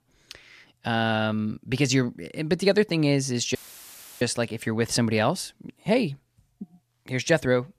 because you're but the other thing is is just like if you're with somebody else hey here's jethro